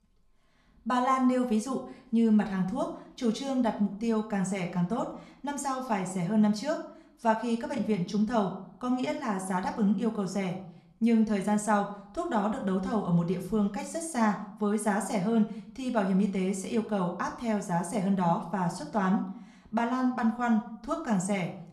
Bà Lan nêu ví dụ như mặt hàng thuốc, chủ trương đặt mục tiêu càng rẻ càng tốt, năm sau phải rẻ hơn năm trước, và khi các bệnh viện trúng thầu, có nghĩa là giá đáp ứng yêu cầu rẻ, nhưng thời gian sau, thuốc đó được đấu thầu ở một địa phương cách rất xa với giá rẻ hơn thì Bảo hiểm Y tế sẽ yêu cầu áp theo giá rẻ hơn đó và xuất toán. Bà Lan băn khoăn thuốc càng rẻ